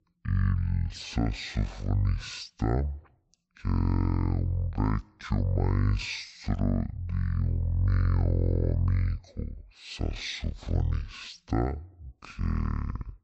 il sassofonista, che è un vecchio maestro di un mio amico sassofonista che